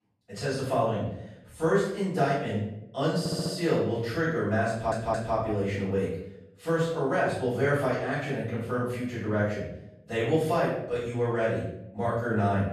It says the following. First indictment unsealed will trigger mass population awake. First arrest will verify action and confirm future direction. They will fight, but you are ready. Marker nine.